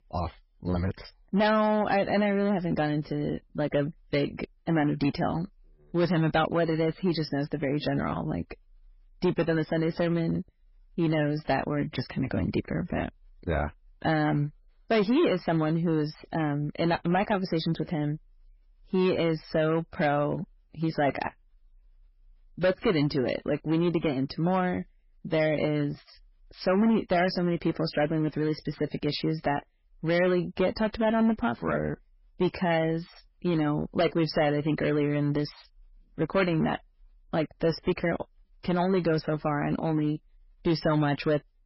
off limits no i and I really haven't gone into like a big amount of detail with him about what it is. He just knows the very general like deeper than the Sunday sermon, he knows that we're just kind of going deeper, but yeah, um but he is someone who's um, in my conversations with him he is so pro he's like let's get into it like we need to get into more there is so many there are so many people struggling with really specific issues that rarely get talked about on the platform right. because you know like we've said i think earlier in this recording that like the speaker can only go so far and only do so much with